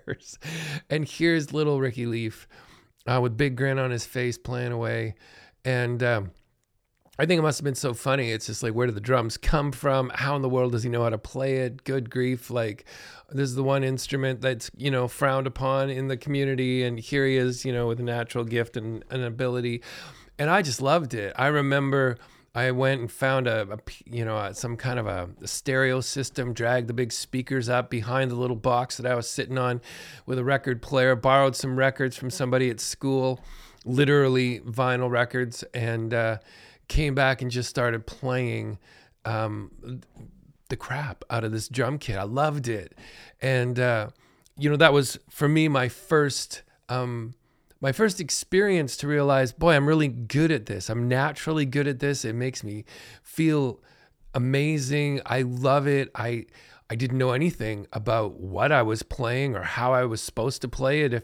and here's little ricky leaf uh, with big grin on his face playing away and um, i think it must have been so funny it's just like where do the drums come from how in the world does he know how to play it good grief like this is the one instrument that's you know frowned upon in the community and here he is you know with a natural gift and an ability and i just loved it i remember I went and found a, a you know, a, some kind of a, a stereo system. Dragged the big speakers up behind the little box that I was sitting on, with a record player. Borrowed some records from somebody at school, literally vinyl records, and uh, came back and just started playing um, the crap out of this drum kit. I loved it, and uh, you know that was for me my first. Um, my first experience to realize, boy, I'm really good at this. I'm naturally good at this. It makes me feel amazing. I love it i I didn't know anything about what I was playing or how I was supposed to play it